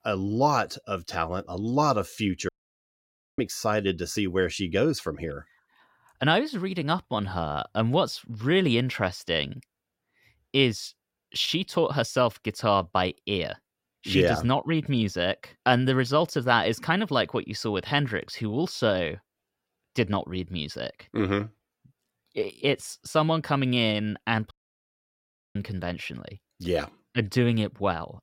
a lot of talent, a lot of future. excited to see where she goes from here. And I was reading up on her. And what's really interesting is she taught herself guitar by ear, she yeah. does not read music. And the result of that is kind of like what you saw with Hendrix, who also did not read music. Mm hmm. It's someone coming in and playing unconventionally, yeah, and doing it well.